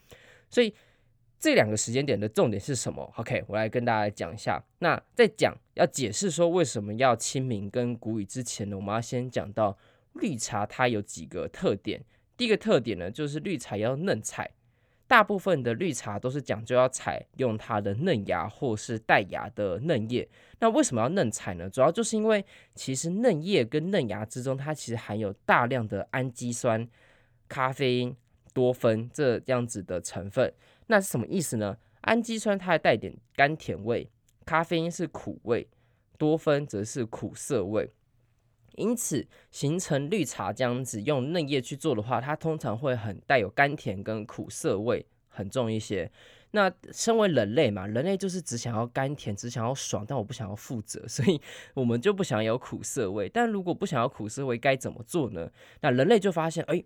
。所以这两个时间点的重点是什么？OK，我来跟大家讲一下。那在讲要解释说为什么要清明跟谷雨之前呢？我们要先讲到绿茶它有几个特点。第一个特点呢，就是绿茶要嫩采。大部分的绿茶都是讲究要采用它的嫩芽或是带芽的嫩叶。那为什么要嫩采呢？主要就是因为其实嫩叶跟嫩芽之中，它其实含有大量的氨基酸、咖啡因、多酚这样子的成分。那是什么意思呢？氨基酸它带点甘甜味，咖啡因是苦味，多酚则是苦涩味。因此，形成绿茶这样子用嫩叶去做的话，它通常会很带有甘甜跟苦涩味很重一些。那身为人类嘛，人类就是只想要甘甜，只想要爽，但我不想要负责，所以我们就不想要有苦涩味。但如果不想要苦涩味，该怎么做呢？那人类就发现，哎、欸